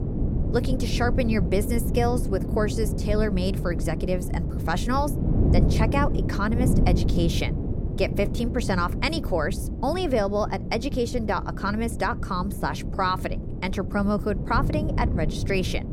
Looking to sharpen your business skills with courses tailor-made for executives and professionals? Then check out Economist Education. Get 15% off any course, only available at education.economist.com/profiting. Enter promo code PROFITING at registration.